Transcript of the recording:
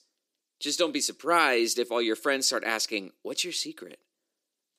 just don't be surprised if all your friends start asking what's your secret